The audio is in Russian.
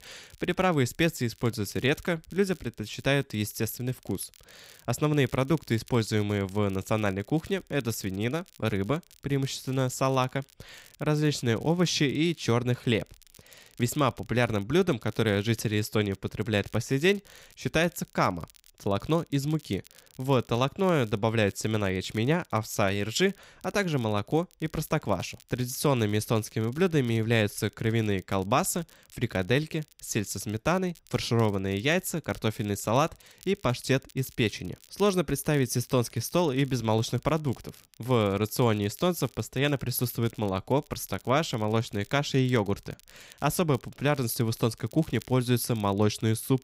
Приправы и специи используются редко, люди предпочитают естественный вкус. Основные продукты, используемые в национальной кухне, это свинина, рыба, преимущественно салака, различные овощи и черный хлеб. Весьма популярным блюдом, которое жители Эстонии употребляют по сей день, считается кама – толокно из муки – в это добавляют семена ячменя, овса и ржи, а также молоко и простоквашу. Традиционными эстонскими блюдами являются кровяные колбасы, фрикадельки, сельдь со сметаной, фаршированные яйца, картофельный салат и паштет из печени. Сложно представить эстонский стол и без молочных продуктов. В рационе эстонцев постоянно присутствует молоко, простокваша, молочные каши и йогурты. Особой популярностью в эстонской кухне пользуются молочные